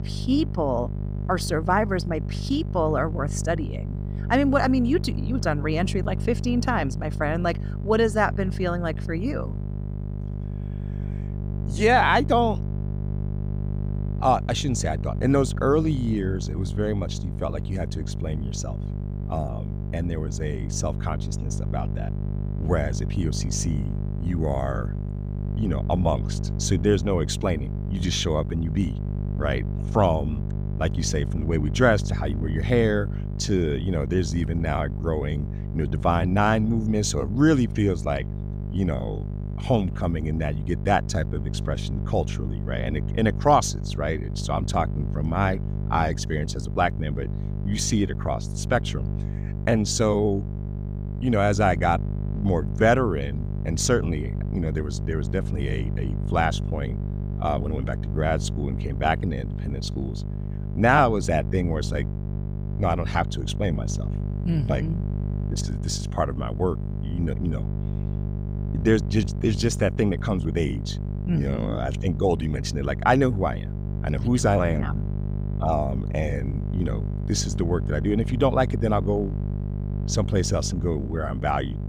people are survivors. My people are worth studying. I mean, what, I mean you do, you've you done re entry like 15 times, my friend. Like, what has that been feeling like for you? Yeah, I don't. Uh, I shouldn't say I don't. In those early years, it was very much, you felt like you had to explain yourself. Um, and there was a self consciousness about that. Whereas at POCC, you are, you know, amongst. So there's no explaining. You just show up and you be, right? From, like you say, from the way we dress to how you wear your hair. To you know, there's even now a growing, you know, divine nine movement. So it really feels like you know homecoming in that you get that type of expression culturally, right? And it, and it crosses, right? So I'm talking from my eye experience as a black man, but you see it across the spectrum. And so, you know, as I got more veteran, and certainly, you know, there was there was definitely a a flashpoint uh, when I went back to grad school and came back into independent schools. Now it was that thing where it's like. No, I don't have to explain myself. Mm-hmm. Like this is this is part of my work. You know, you know. There's just there's just that thing that comes with age. Mm-hmm. You know, I think Goldie mentioned it. Like I know who I am. I know who I, I am. Know. Um, and you know, this is the work that I do. And if you don't like it, then I'll go someplace else and go where I'm valued